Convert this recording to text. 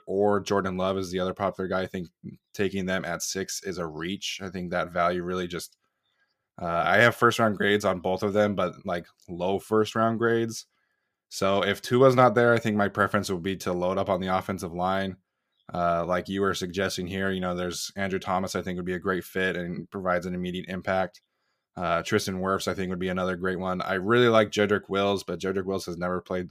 or jordan love is the other popular guy i think taking them at six is a reach i think that value really just uh, i have first round grades on both of them but like low first round grades so if two was not there i think my preference would be to load up on the offensive line uh, like you were suggesting here you know there's andrew thomas i think would be a great fit and provides an immediate impact uh, Tristan Wirfs, I think, would be another great one. I really like Jedrick Wills, but Jedrick Wills has never played